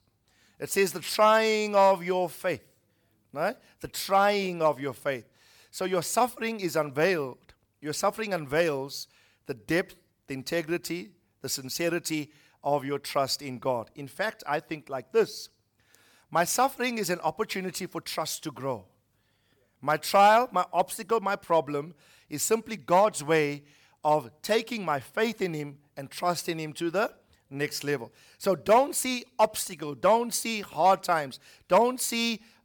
It says the trying of your faith, right? The trying of your faith so your suffering is unveiled. Your suffering unveils the depth, the integrity, the sincerity of your trust in God. In fact, I think like this: My suffering is an opportunity for trust to grow. My trial, my obstacle, my problem is simply God's way of taking my faith in Him and trusting Him to the next level. So don't see obstacle, don't see hard times, don't see